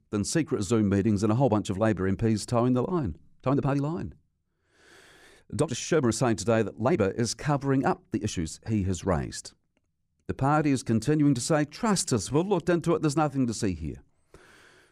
than secret Zoom meetings and a whole bunch of Labour MPs towing the line, towing the party line. Dr Shermer is saying today that Labour is covering up the issues he has raised. The party is continuing to say, trust us, we've looked into it, there's nothing to see here.